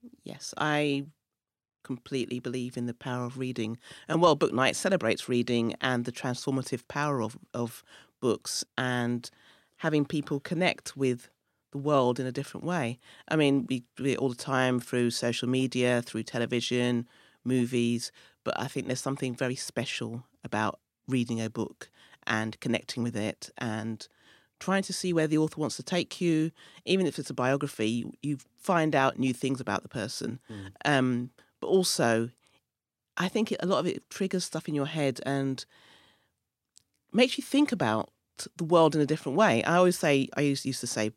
yes i completely believe in the power of reading and world book night celebrates reading and the transformative power of, of books and having people connect with the world in a different way i mean we do it all the time through social media through television movies but i think there's something very special about reading a book and connecting with it and Trying to see where the author wants to take you. Even if it's a biography, you, you find out new things about the person. Mm. Um, but also, I think it, a lot of it triggers stuff in your head and makes you think about the world in a different way. I always say, I used to say